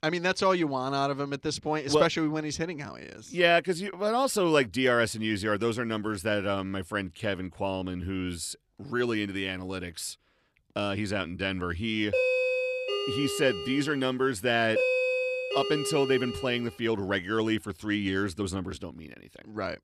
i mean that's all you want out of him at this point especially well, when he's hitting how he is yeah because you but also like drs and u-z-r those are numbers that um, my friend kevin qualman who's really into the analytics uh, he's out in denver he he said these are numbers that Up until they've been playing the field regularly for three years, those numbers don't mean anything. Right.